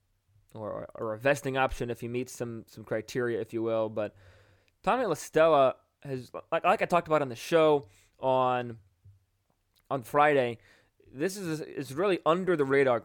or, or a vesting option if he meets some some criteria if you will but Tommy Listella has like, like I talked about on the show on on Friday this is is really under the radar